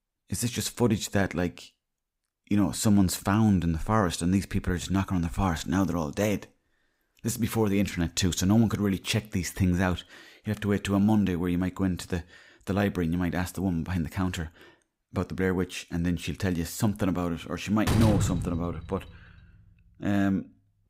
is this just footage that like, you know, someone's found in the forest and these people are just knocking on the forest and now they're all dead. This is before the internet too, so no one could really check these things out. You have to wait to a Monday where you might go into the, the library and you might ask the woman behind the counter about the Blair Witch and then she'll tell you something about it or she might know something about it. But um,